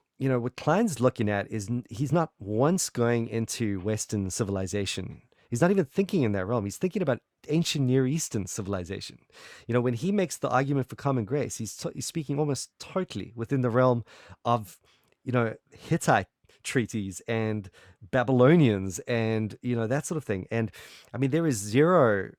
you know what Klein's looking at is he's not once going into Western civilization he's not even thinking in that realm he's thinking about ancient Near Eastern civilization you know when he makes the argument for common grace he's, to- he's speaking almost totally within the realm of you know Hittite Treaties and Babylonians, and you know, that sort of thing. And I mean, there is zero